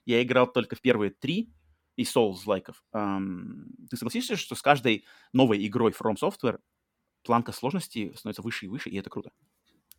я играл только в первые три из Souls-лайков. Um, ты согласишься, что с каждой новой игрой From Software планка сложности становится выше и выше, и это круто?